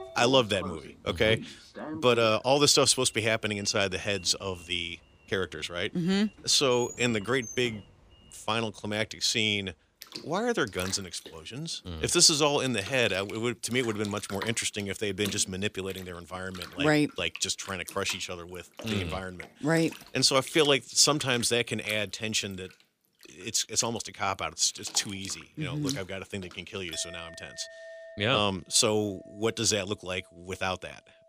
I love that movie okay mm-hmm. but uh, all this stuff's supposed to be happening inside the heads of the Characters, right? Mm-hmm. So, in the great big final climactic scene, why are there guns and explosions? Mm-hmm. If this is all in the head, it would, to me it would have been much more interesting if they had been just manipulating their environment, like, right. like just trying to crush each other with mm-hmm. the environment. Right. And so, I feel like sometimes that can add tension. That it's it's almost a cop out. It's, it's too easy. You know, mm-hmm. look, I've got a thing that can kill you, so now I'm tense. Yeah. Um, So, what does that look like without that?